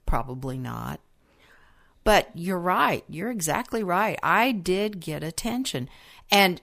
Probably not, but you're right. You're exactly right. I did get attention, and